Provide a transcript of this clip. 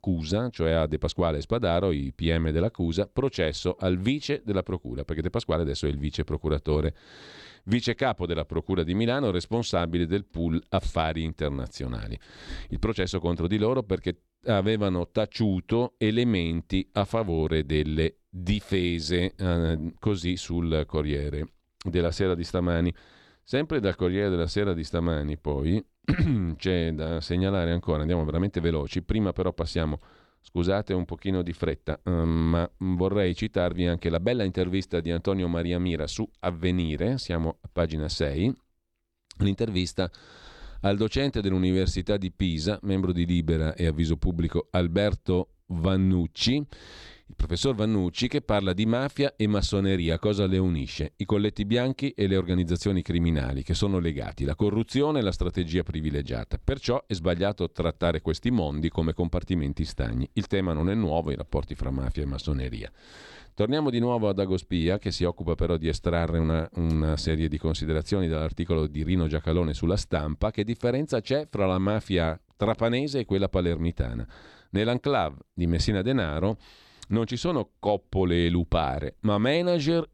cioè a De Pasquale Spadaro, il PM dell'accusa, processo al Vice della Procura, perché De Pasquale adesso è il Vice, procuratore, vice Capo della Procura di Milano, responsabile del pool affari internazionali. Il processo contro di loro perché Avevano taciuto elementi a favore delle difese, eh, così sul Corriere della Sera di stamani. Sempre dal Corriere della Sera di stamani, poi c'è da segnalare ancora, andiamo veramente veloci. Prima, però, passiamo. Scusate un pochino di fretta, eh, ma vorrei citarvi anche la bella intervista di Antonio Maria Mira su Avvenire, siamo a pagina 6, l'intervista. Al docente dell'Università di Pisa, membro di Libera e avviso pubblico Alberto Vannucci, il professor Vannucci che parla di mafia e massoneria, cosa le unisce? I colletti bianchi e le organizzazioni criminali che sono legati, la corruzione e la strategia privilegiata. Perciò è sbagliato trattare questi mondi come compartimenti stagni. Il tema non è nuovo, i rapporti fra mafia e massoneria. Torniamo di nuovo ad Agospia, che si occupa però di estrarre una, una serie di considerazioni dall'articolo di Rino Giacalone sulla stampa. Che differenza c'è fra la mafia trapanese e quella palermitana? Nell'anclave di Messina Denaro. Non ci sono coppole e lupare, ma manager